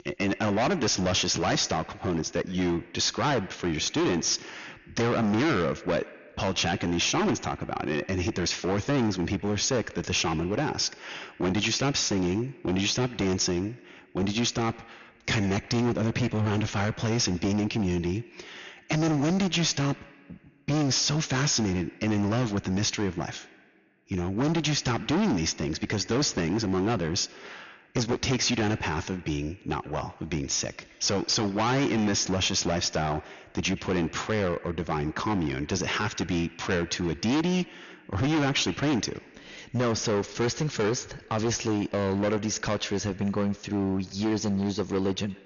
And a lot of this luscious lifestyle components that you described for your students, they're a mirror of what? Paul Check and these shamans talk about it. And there's four things when people are sick that the shaman would ask When did you stop singing? When did you stop dancing? When did you stop connecting with other people around a fireplace and being in community? And then when did you stop being so fascinated and in love with the mystery of life? You know, when did you stop doing these things? Because those things, among others, is what takes you down a path of being not well, of being sick. So so why in this luscious lifestyle did you put in prayer or divine commune? Does it have to be prayer to a deity or who are you actually praying to? No, so first thing first, obviously a lot of these cultures have been going through years and years of religion,